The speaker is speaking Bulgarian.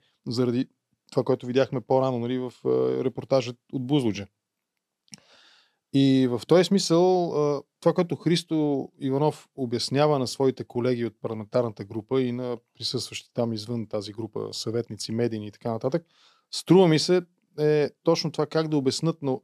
заради това, което видяхме по-рано нали, в репортажа от Бузулоджа. И в този смисъл, това, което Христо Иванов обяснява на своите колеги от парламентарната група и на присъстващите там извън тази група, съветници, медийни и така нататък, струва ми се е точно това как да обяснат, но